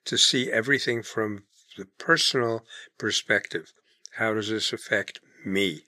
to see everything from the personal perspective how does this affect me